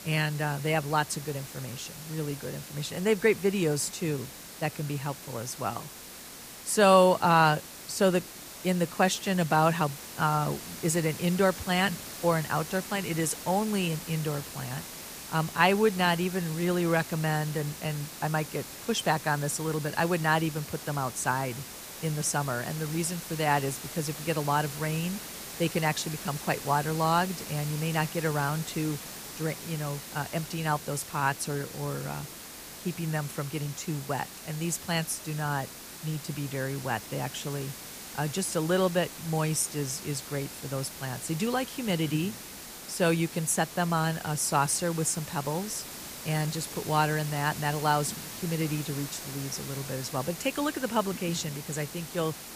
and uh, they have lots of good information, really good information, and they have great videos too that can be helpful as well. So uh, so the, in the question about how, uh, is it an indoor plant? or an outdoor plant it is only an indoor plant um, i would not even really recommend and, and i might get pushback on this a little bit i would not even put them outside in the summer and the reason for that is because if we get a lot of rain they can actually become quite waterlogged and you may not get around to dra- you know uh, emptying out those pots or, or uh, keeping them from getting too wet and these plants do not need to be very wet they actually uh, just a little bit moist is is great for those plants. They do like humidity, so you can set them on a saucer with some pebbles and just put water in that, and that allows humidity to reach the leaves a little bit as well. But take a look at the publication because I think you'll